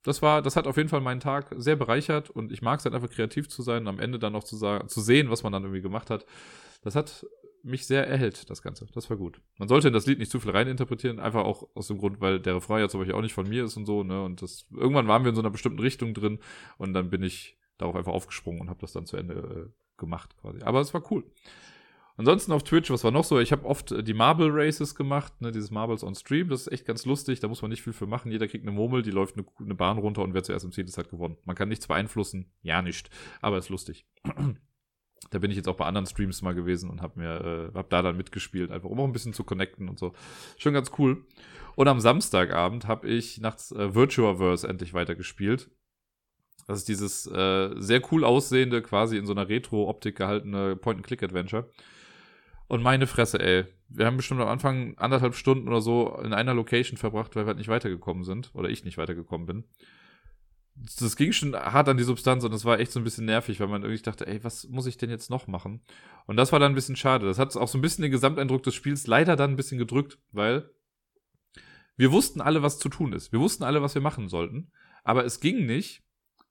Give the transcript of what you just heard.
Das war, das hat auf jeden Fall meinen Tag sehr bereichert und ich mag es dann einfach, kreativ zu sein und am Ende dann noch zu sagen, zu sehen, was man dann irgendwie gemacht hat. Das hat mich sehr erhellt, das Ganze. Das war gut. Man sollte in das Lied nicht zu viel reininterpretieren, einfach auch aus dem Grund, weil der Refrain jetzt zum Beispiel auch nicht von mir ist und so, ne? Und das irgendwann waren wir in so einer bestimmten Richtung drin und dann bin ich darauf einfach aufgesprungen und habe das dann zu Ende äh, gemacht quasi. Aber es war cool. Ansonsten auf Twitch, was war noch so? Ich habe oft äh, die Marble Races gemacht, ne? dieses Marbles on Stream. Das ist echt ganz lustig. Da muss man nicht viel für machen. Jeder kriegt eine Murmel, die läuft eine, eine Bahn runter und wer zuerst im Ziel ist, hat gewonnen. Man kann nichts beeinflussen. Ja, nicht. Aber es ist lustig. da bin ich jetzt auch bei anderen Streams mal gewesen und habe äh, hab da dann mitgespielt, einfach um auch ein bisschen zu connecten und so. Schon ganz cool. Und am Samstagabend habe ich nachts äh, VirtuaVerse endlich weitergespielt. Das ist dieses äh, sehr cool aussehende, quasi in so einer Retro-Optik gehaltene Point-and-Click-Adventure. Und meine Fresse, ey. Wir haben bestimmt am Anfang anderthalb Stunden oder so in einer Location verbracht, weil wir halt nicht weitergekommen sind. Oder ich nicht weitergekommen bin. Das ging schon hart an die Substanz und es war echt so ein bisschen nervig, weil man irgendwie dachte, ey, was muss ich denn jetzt noch machen? Und das war dann ein bisschen schade. Das hat auch so ein bisschen den Gesamteindruck des Spiels leider dann ein bisschen gedrückt, weil wir wussten alle, was zu tun ist. Wir wussten alle, was wir machen sollten. Aber es ging nicht.